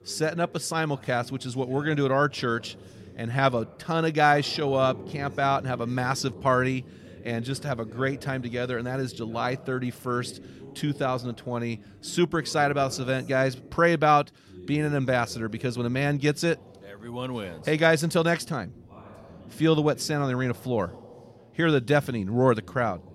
setting up a simulcast, which is what we're going to do at our church and have a ton of guys show up, camp out and have a massive party and just have a great time together and that is July 31st. 2020. Super excited about this event, guys. Pray about being an ambassador because when a man gets it, everyone wins. Hey, guys, until next time, feel the wet sand on the arena floor, hear the deafening roar of the crowd,